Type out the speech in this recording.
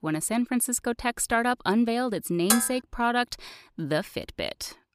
when a San Francisco tech startup unveiled its namesake product, the Fitbit.